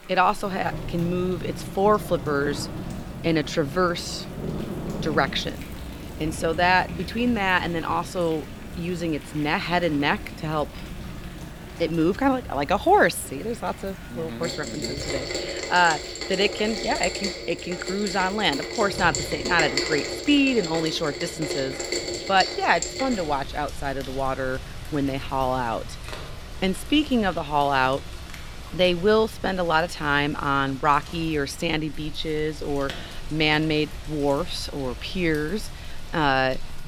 it also ha- can move its four flippers in a traverse direction and so that between that and then also using its ne- head and neck to help it move kind of like, like a horse see there's lots of little mm-hmm, horse references mm-hmm. today uh, that it can yeah it can it can cruise on land of course not at the same not at a great speed and only short distances but yeah it's fun to watch outside of the water when they haul out and speaking of the haul out, they will spend a lot of time on rocky or sandy beaches or man-made wharfs or piers,